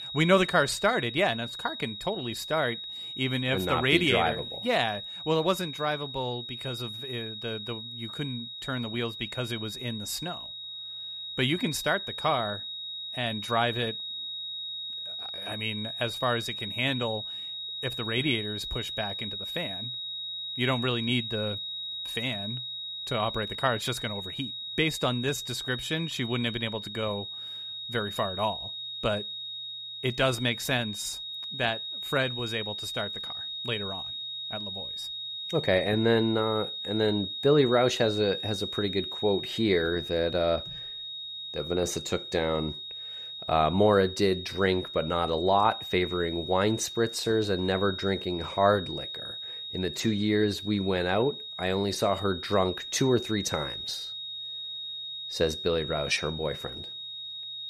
We know the car started. Yeah, and this car can totally start even if not the radiator be drivable. Yeah, well it wasn't drivable because of the, the the you couldn't turn the wheels because it was in the snow. But you can start the car and drive it I mean as far as it can handle if the radiator is pushed back into the fan, you don't really need the fan to operate the car. It's just going to overheat. Based on this description, she wouldn't have been able to go very far at all, but it does make sense that Fred was able to start the car later on at LaVoie's. Okay, and then uh, and then Billy Roush has a has a pretty good quote here that uh, that Vanessa took down. Uh, Mora did drink, but not a lot, favoring wine spritzers and never drinking hard liquor. In the two years we went out, I only saw her drunk two or three times. Says Billy Roush, her boyfriend.